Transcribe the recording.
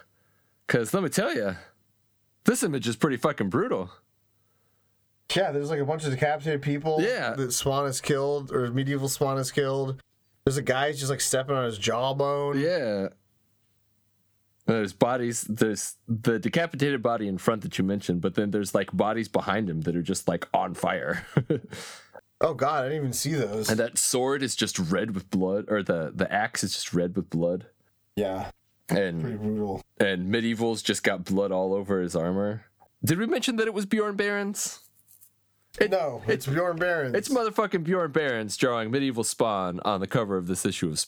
let me tell you, this image is pretty fucking brutal. Yeah, there's like a bunch of decapitated people. Yeah, that Swan is killed or medieval Swan is killed. There's a guy who's just like stepping on his jawbone. Yeah. And there's bodies, there's the decapitated body in front that you mentioned, but then there's like bodies behind him that are just like on fire. oh god, I didn't even see those. And that sword is just red with blood, or the, the axe is just red with blood. Yeah. And And medieval's just got blood all over his armor. Did we mention that it was Bjorn Barons? It, no, it's, it's Bjorn Barons. It's motherfucking Bjorn Barons drawing medieval Spawn on the cover of this issue of